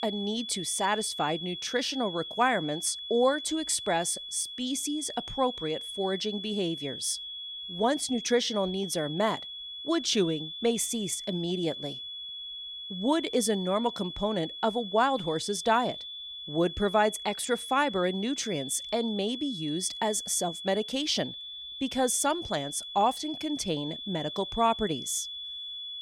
a need to satisfy nutritional requirements or to express species appropriate foraging behaviors. Once nutritional needs are met, wood chewing may cease immediately. Wood is a normal component of a wild horse's diet. Wood provides extra fiber and nutrients and may be used as self medication because some plants often contain medical properties.